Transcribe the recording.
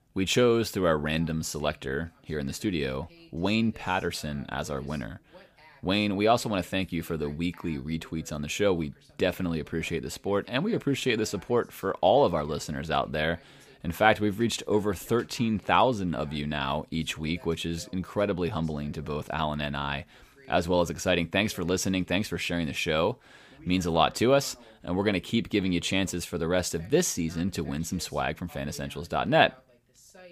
We chose, through our random selector here in the studio, Wayne Patterson as our winner. Wayne, we also want to thank you for the weekly retweets on the show. We definitely appreciate the support and we appreciate the support for all of our listeners out there. In fact, we've reached over 13,000 of you now each week, which is incredibly humbling to both Alan and I, as well as exciting. Thanks for listening. Thanks for sharing the show means a lot to us and we're going to keep giving you chances for the rest of this season to win some swag from fanessentials.net